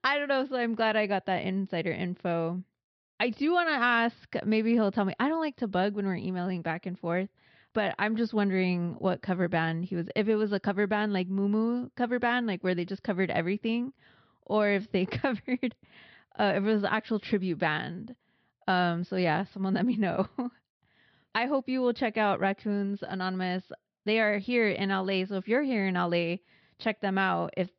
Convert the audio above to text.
I don't know, so I'm glad I got that insider info. I do want to ask, maybe he'll tell me. I don't like to bug when we're emailing back and forth, but I'm just wondering what cover band he was. If it was a cover band like Mumu cover band, like where they just covered everything, or if they covered uh, if it was an actual tribute band. Um, so yeah, someone let me know. I hope you will check out Raccoons Anonymous. They are here in LA, so if you're here in LA check them out if